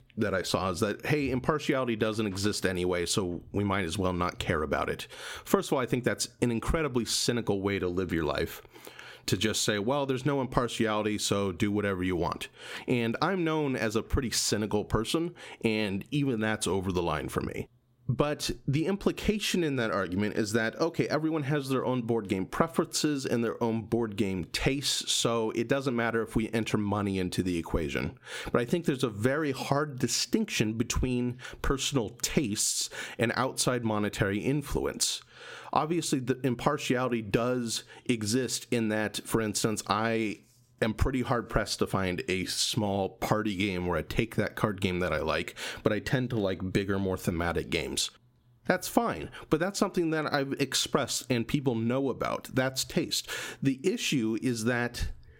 that i saw is that hey impartiality doesn't exist anyway so we might as well not care about it first of all i think that's an incredibly cynical way to live your life to just say, well, there's no impartiality, so do whatever you want. And I'm known as a pretty cynical person, and even that's over the line for me. But the implication in that argument is that, okay, everyone has their own board game preferences and their own board game tastes, so it doesn't matter if we enter money into the equation. But I think there's a very hard distinction between personal tastes and outside monetary influence. Obviously, the impartiality does. Exist in that, for instance, I am pretty hard pressed to find a small party game where I take that card game that I like, but I tend to like bigger, more thematic games. That's fine, but that's something that I've expressed and people know about. That's taste. The issue is that